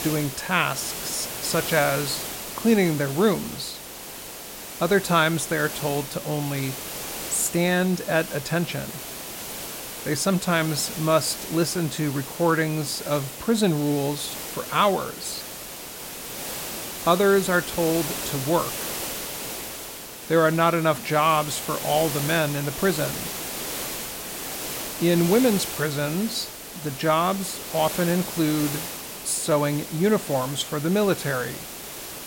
doing tasks such as cleaning their rooms. Other times, they are told to only stand at attention. They sometimes must listen to recordings of prison rules for hours others are told to work there are not enough jobs for all the men in the prison in women's prisons the jobs often include sewing uniforms for the military